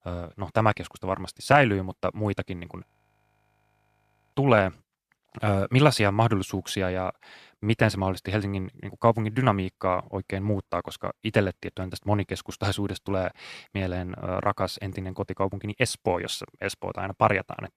no tämä keskusta varmasti säilyy, mutta muitakin niin kuin, tulee, millaisia mahdollisuuksia ja miten se mahdollisesti Helsingin niin kuin, kaupungin dynamiikkaa oikein muuttaa, koska itselle tietysti tästä monikeskustaisuudesta tulee mieleen rakas entinen kotikaupunkini Espoo, jossa Espoota aina parjataan,